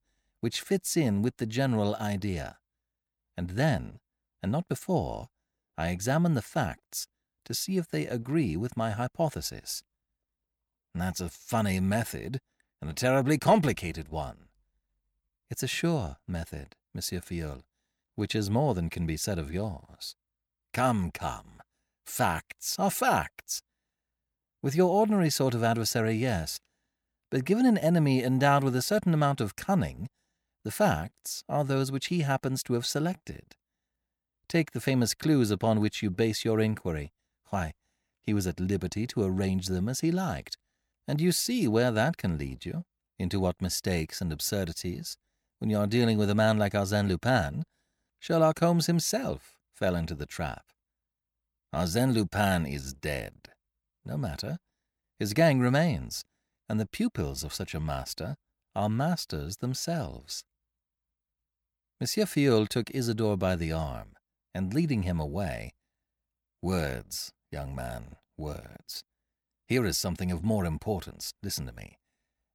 which fits in with the general idea. And then, and not before I examine the facts to see if they agree with my hypothesis. And that's a funny method, and a terribly complicated one. It's a sure method, Monsieur Fiol, which is more than can be said of yours. Come, come, facts are facts. With your ordinary sort of adversary, yes, but given an enemy endowed with a certain amount of cunning, the facts are those which he happens to have selected. Take the famous clues upon which you base your inquiry. Why, he was at liberty to arrange them as he liked. And you see where that can lead you, into what mistakes and absurdities, when you are dealing with a man like Arsne Lupin. Sherlock Holmes himself fell into the trap. Arsne Lupin is dead. No matter. His gang remains. And the pupils of such a master are masters themselves. Monsieur Fiolle took Isidore by the arm and leading him away. words young man words here is something of more importance listen to me